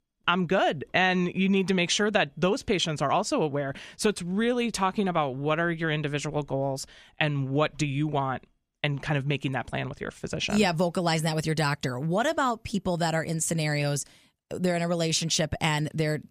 I'm good, and you need to make sure that those patients are also aware. So it's really talking about what are your individual goals and what do you want, and kind of making that plan with your physician. Yeah, vocalizing that with your doctor. What about people that are in scenarios? They're in a relationship and they're